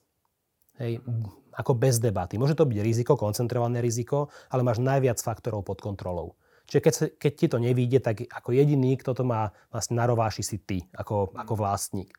Hej. Ako bez debaty. Môže to byť riziko, koncentrované riziko, ale máš najviac faktorov pod kontrolou. Čiže keď, keď ti to nevíde, tak ako jediný, kto to má, vlastne na si ty, ako, ako vlastník.